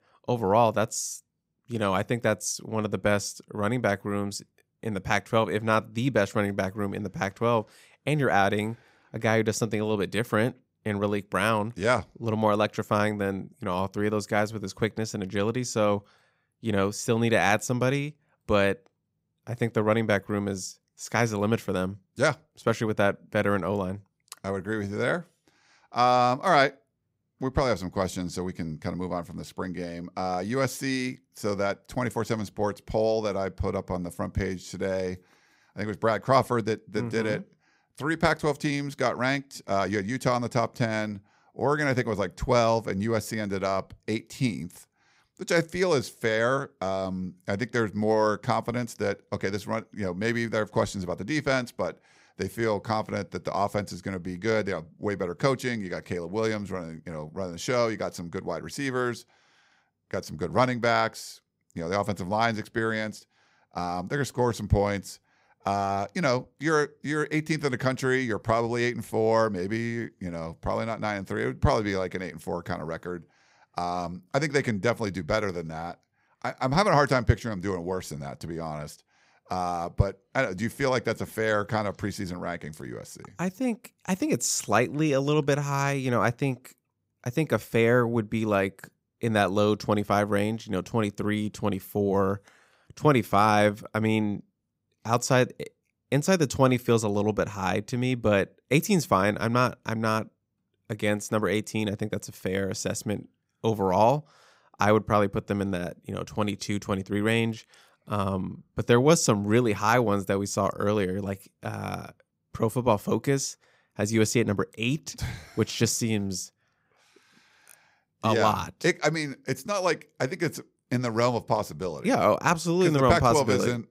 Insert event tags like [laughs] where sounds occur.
overall that's you know, I think that's one of the best running back rooms in the Pac twelve, if not the best running back room in the Pac twelve. And you're adding a guy who does something a little bit different in Relique Brown. Yeah. A little more electrifying than, you know, all three of those guys with his quickness and agility. So, you know, still need to add somebody, but I think the running back room is sky's the limit for them. Yeah. Especially with that veteran O line. I would agree with you there. Um, all right. We probably have some questions, so we can kind of move on from the spring game. Uh, USC. So that twenty four seven Sports poll that I put up on the front page today, I think it was Brad Crawford that that mm-hmm. did it. Three Pac twelve teams got ranked. Uh, you had Utah in the top ten, Oregon. I think it was like twelve, and USC ended up eighteenth, which I feel is fair. Um, I think there's more confidence that okay, this run. You know, maybe there are questions about the defense, but. They feel confident that the offense is going to be good. They have way better coaching. You got Caleb Williams running, you know, running the show. You got some good wide receivers. Got some good running backs. You know, the offensive line's experienced. Um, they're going to score some points. Uh, you know, you're you're 18th in the country. You're probably eight and four. Maybe you know, probably not nine and three. It would probably be like an eight and four kind of record. Um, I think they can definitely do better than that. I, I'm having a hard time picturing them doing worse than that, to be honest. Uh, but I don't, do you feel like that's a fair kind of preseason ranking for USC? I think I think it's slightly a little bit high, you know, I think I think a fair would be like in that low 25 range, you know, 23, 24, 25. I mean, outside inside the 20 feels a little bit high to me, but 18 is fine. I'm not I'm not against number 18. I think that's a fair assessment overall. I would probably put them in that, you know, 22 23 range. Um, but there was some really high ones that we saw earlier, like uh, Pro Football Focus has USC at number eight, which just seems [laughs] a yeah. lot. It, I mean, it's not like I think it's in the realm of possibility. Yeah, oh, absolutely in the realm the of possibility. Isn't